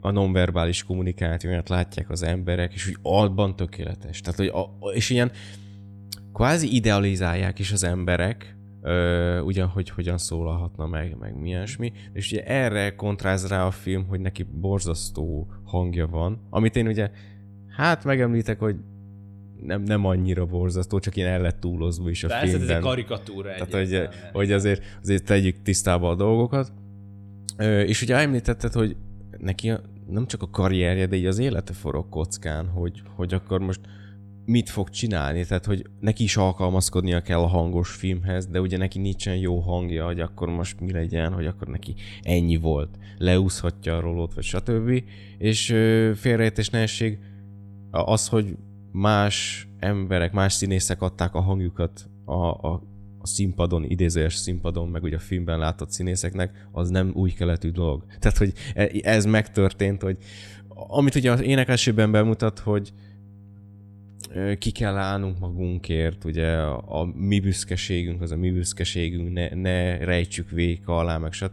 a nonverbális kommunikációját látják az emberek, és úgy alban tökéletes. Tehát, hogy a, és ilyen kvázi idealizálják is az emberek, Ö, ugyan, hogy hogyan szólalhatna meg, meg mi, És ugye erre kontráz rá a film, hogy neki borzasztó hangja van, amit én ugye, hát megemlítek, hogy nem, nem annyira borzasztó, csak én el lett túlozva is a de filmben. ez egy karikatúra Tehát, hogy, azért, azért tegyük tisztába a dolgokat. és ugye említetted, hogy neki nem csak a karrierje, de így az élete forog kockán, hogy, hogy akkor most Mit fog csinálni? Tehát, hogy neki is alkalmazkodnia kell a hangos filmhez, de ugye neki nincsen jó hangja, hogy akkor most mi legyen, hogy akkor neki ennyi volt. Leúszhatja a rolót, stb. És félreértés nehézség, az, hogy más emberek, más színészek adták a hangjukat a, a, a színpadon, idézőes színpadon, meg ugye a filmben látott színészeknek, az nem új keletű dolog. Tehát, hogy ez megtörtént, hogy amit ugye az énekesében bemutat, hogy ki kell állnunk magunkért, ugye a, a mi büszkeségünk, az a mi büszkeségünk, ne, ne rejtsük véka alá, meg